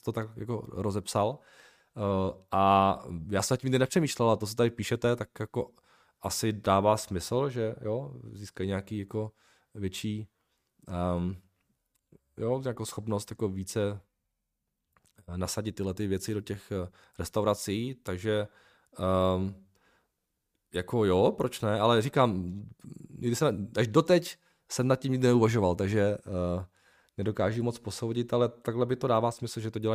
to tak jako rozepsal. A já jsem tím nepřemýšlel, a to, co tady píšete, tak jako asi dává smysl, že jo, získají nějaký jako větší um, jako schopnost jako více nasadit tyhle ty věci do těch restaurací, takže um, jako jo, proč ne, ale říkám, když jsem, až doteď jsem nad tím nikdy neuvažoval, takže uh, nedokážu moc posoudit, ale takhle by to dává smysl, že to